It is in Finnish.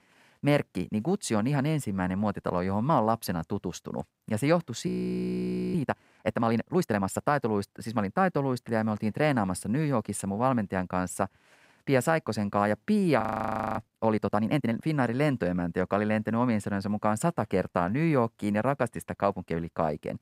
merkki. Niin Gucci on ihan ensimmäinen muotitalo, johon mä oon lapsena tutustunut. Ja se johtui siitä, että mä olin luistelemassa, taitoluist- siis mä olin taitoluistelija ja me oltiin treenaamassa New Yorkissa mun valmentajan kanssa Pia Saikkosen kanssa. Ja Pia oli tota, niin entinen Finnaari lentoemäntä, joka oli lentänyt omien sanansa mukaan sata kertaa New Yorkiin ja rakasti sitä yli kaiken.